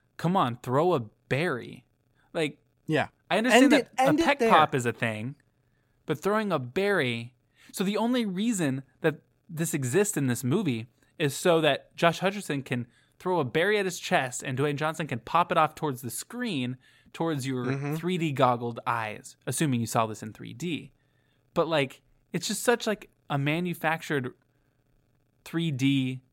"Come on, throw a berry!" Like yeah, I understand end that it, a peck pop is a thing, but throwing a berry. So the only reason that this exists in this movie is so that Josh Hutcherson can throw a berry at his chest and Dwayne Johnson can pop it off towards the screen towards your mm-hmm. 3D goggled eyes assuming you saw this in 3D. But like it's just such like a manufactured 3D